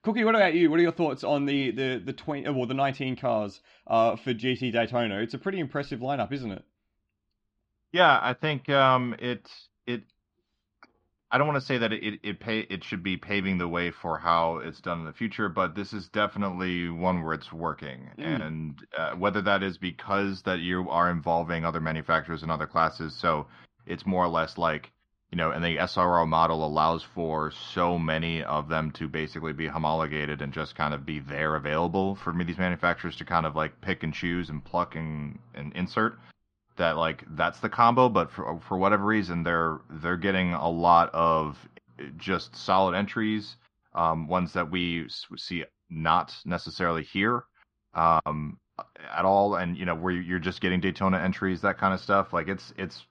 Cookie, what about you? What are your thoughts on the the the, 20, well, the 19 cars uh, for GT Daytona? It's a pretty impressive lineup, isn't it? Yeah, I think um, it, it... I don't want to say that it, it, it, pay, it should be paving the way for how it's done in the future, but this is definitely one where it's working. Mm. And uh, whether that is because that you are involving other manufacturers and other classes, so it's more or less like, you know and the SRO model allows for so many of them to basically be homologated and just kind of be there available for me these manufacturers to kind of like pick and choose and pluck and, and insert that like that's the combo but for, for whatever reason they're they're getting a lot of just solid entries Um, ones that we see not necessarily here um, at all and you know where you're just getting daytona entries that kind of stuff like it's it's